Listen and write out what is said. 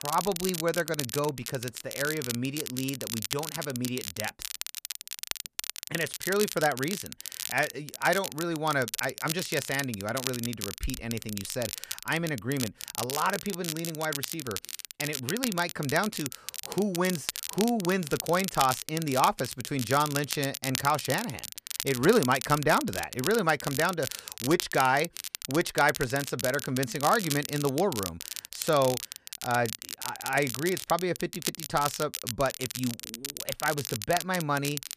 where they're gonna go because it's the area of immediate lead that we don't have immediate depth. And it's purely for that reason. I, I don't really want to, I'm just yes anding you. I don't really need to repeat anything you said. I'm in agreement. A lot of people in Leaning wide receiver. And it really might come down to who wins who wins the coin toss in the office between John Lynch and Kyle Shanahan. It really might come down to that. It really might come down to which guy, which guy presents a better convincing argument in the war room. So uh, I, I agree it's probably a 50-50 toss-up, but if you if I was to bet my money,